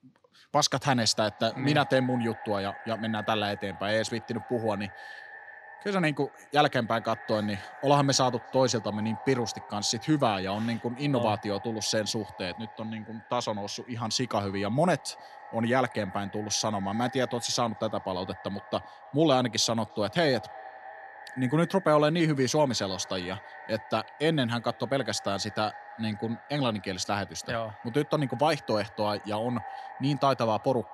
paskat hänestä, että mm. minä teen mun juttua ja, ja mennään tällä eteenpäin. Ei edes puhua, niin. Kyllä se niin jälkeenpäin katsoin, niin ollaan me saatu toisiltamme niin pirusti kanssa sit hyvää ja on niin innovaatio tullut sen suhteen, että nyt on niin taso noussut ihan sikahyvin ja monet on jälkeenpäin tullut sanomaan. Mä en tiedä, että se saanut tätä palautetta, mutta mulle ainakin sanottu, että hei, että niin kuin nyt rupeaa olemaan niin hyviä suomiselostajia, että ennen hän katsoi pelkästään sitä niin kuin englanninkielistä lähetystä, mutta nyt on niin kuin vaihtoehtoa ja on niin taitavaa